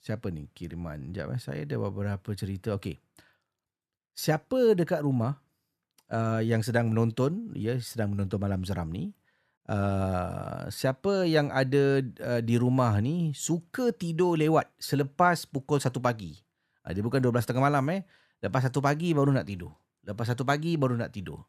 siapa ni kiriman? Sekejap Saya ada beberapa cerita. Okey. Siapa dekat rumah uh, yang sedang menonton? Ya, yeah, sedang menonton Malam Seram ni. Uh, siapa yang ada uh, di rumah ni suka tidur lewat selepas pukul 1 pagi? Uh, dia bukan 12.30 malam eh. Lepas 1 pagi baru nak tidur. Lepas 1 pagi baru nak tidur.